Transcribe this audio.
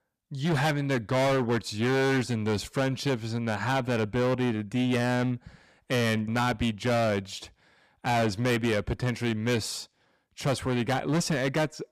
you having the guard where yours and those friendships and to have that ability to dm and not be judged as maybe a potentially mistrustworthy guy. Listen, it got